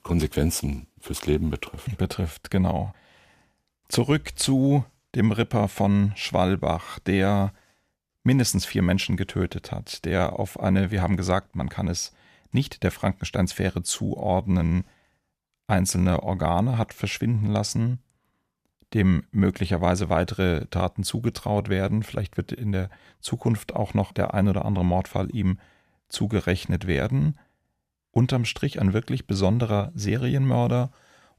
Konsequenzen fürs Leben betrifft. Betrifft, genau. Zurück zu dem Ripper von Schwalbach, der mindestens vier Menschen getötet hat, der auf eine, wir haben gesagt, man kann es nicht der Frankensteinsphäre zuordnen, einzelne Organe hat verschwinden lassen, dem möglicherweise weitere Taten zugetraut werden. Vielleicht wird in der Zukunft auch noch der ein oder andere Mordfall ihm zugerechnet werden. Unterm Strich ein wirklich besonderer Serienmörder